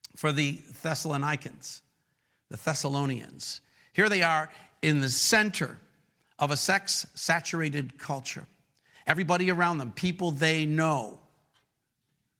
for the thessalonians the thessalonians here they are in the center of a sex-saturated culture everybody around them people they know